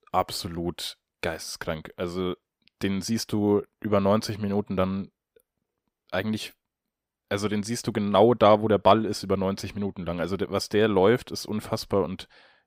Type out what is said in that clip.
absolut geisteskrank. Also den siehst du über 90 Minuten dann eigentlich, also den siehst du genau da, wo der Ball ist, über 90 Minuten lang. Also was der läuft, ist unfassbar und